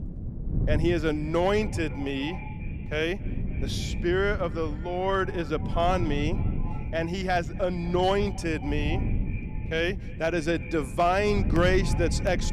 and He has anointed me. Okay? The Spirit of the Lord is upon me, and He has anointed me. Okay? that is a divine grace that's